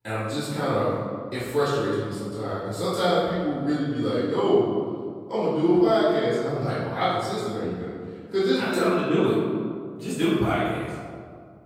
and I'm just kind of it frustrates me sometimes cuz sometimes people really be like, "Yo, I'm gonna do a podcast. And I'm like, well, how consistent are you gonna Because I tell this- them to do it. Just do the podcast.